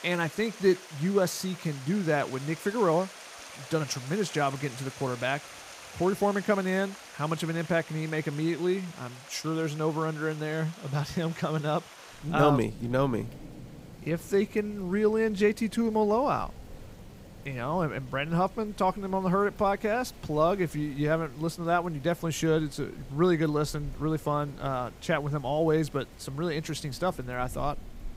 And I think that USC can do that with Nick Figueroa, done a tremendous job of getting to the quarterback. Corey Foreman coming in, how much of an impact can he make immediately? I'm sure there's an over-under in there about him coming up. You know um, me, you know me. If they can reel in JT low out. You know, and Brendan Huffman talking to him on the Herd It podcast. Plug. If you you haven't listened to that one, you definitely should. It's a really good listen, really fun uh, chat with him always, but some really interesting stuff in there, I thought.